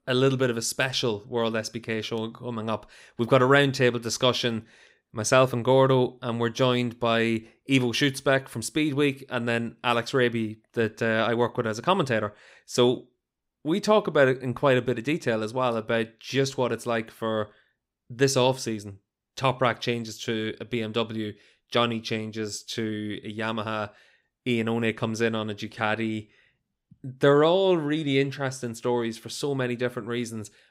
a little bit of a special World SBK show coming up. We've got a roundtable discussion. Myself and Gordo, and we're joined by Evo Schutzbeck from Speedweek, and then Alex Raby that uh, I work with as a commentator. So we talk about it in quite a bit of detail as well about just what it's like for this off season. Top rack changes to a BMW. Johnny changes to a Yamaha. Ian Oney comes in on a Ducati. They're all really interesting stories for so many different reasons.